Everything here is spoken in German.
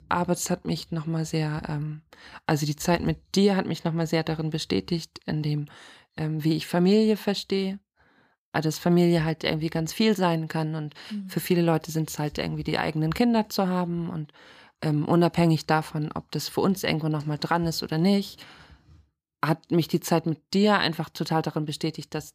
aber es hat mich noch mal sehr, ähm, also die Zeit mit dir hat mich noch mal sehr darin bestätigt in dem, ähm, wie ich Familie verstehe, also dass Familie halt irgendwie ganz viel sein kann und mhm. für viele Leute sind es halt irgendwie die eigenen Kinder zu haben und ähm, unabhängig davon, ob das für uns irgendwo noch mal dran ist oder nicht, hat mich die Zeit mit dir einfach total darin bestätigt, dass